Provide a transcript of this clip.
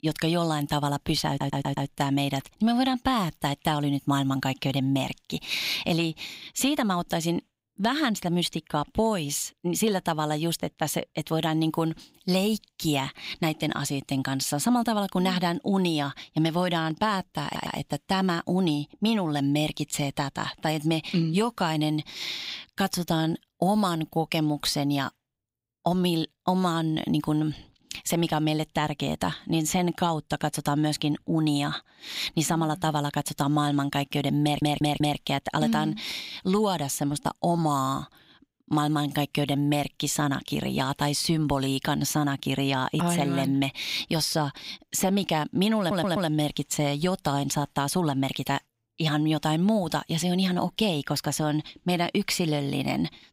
jotka jollain tavalla pysäyttää meidät, niin me voidaan päättää, että tämä oli nyt maailmankaikkeuden merkki. Eli siitä mä ottaisin. Vähän sitä mystiikkaa pois niin sillä tavalla, just, että, se, että voidaan niin kuin leikkiä näiden asioiden kanssa. Samalla tavalla kun mm. nähdään unia ja me voidaan päättää, että tämä uni minulle merkitsee tätä, tai että me mm. jokainen katsotaan oman kokemuksen ja omil, oman niin kuin, se, mikä on meille tärkeää, niin sen kautta katsotaan myöskin unia, niin samalla mm. tavalla katsotaan maailmankaikkeuden merkkejä, että aletaan mm. luoda semmoista omaa maailmankaikkeuden merkki-sanakirjaa tai symboliikan sanakirjaa itsellemme, jossa se, mikä minulle merkitsee jotain, saattaa sulle merkitä ihan jotain muuta. Ja se on ihan okei, koska se on meidän yksilöllinen